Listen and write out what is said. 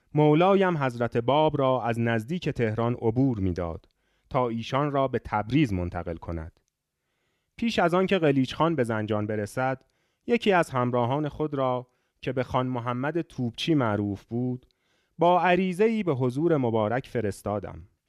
مولایم حضرت باب را از نزدیک تهران عبور میداد تا ایشان را به تبریز منتقل کند پیش از آن که قلیچ خان به زنجان برسد یکی از همراهان خود را که به خان محمد توبچی معروف بود با عریضه به حضور مبارک فرستادم